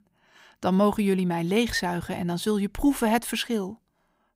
Dan mogen jullie mij leegzuigen en dan zul je proeven het verschil.